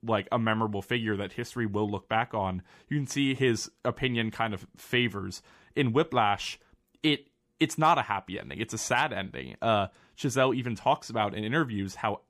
like a memorable figure that history will look back on, you can see his opinion kind of favors in Whiplash. It it's not a happy ending. It's a sad ending. Chazelle uh, even talks about in interviews how